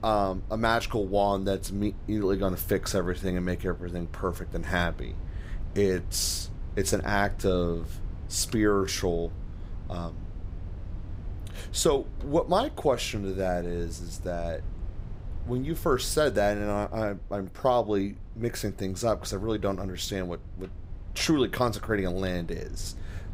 um, a magical wand that's immediately going to fix everything and make everything perfect and happy. It's it's an act of spiritual. Um, so, what my question to that is is that when you first said that, and I, I'm probably mixing things up because I really don't understand what. what truly consecrating a land is